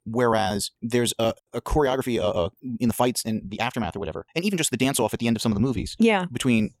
whereas there's a, a choreography uh, uh, in the fights and the aftermath, or whatever, and even just the dance off at the end of some of the movies, yeah, between